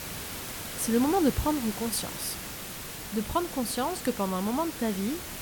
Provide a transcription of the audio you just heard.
c'est le moment de prendre conscience. De prendre conscience que pendant un moment de ta vie,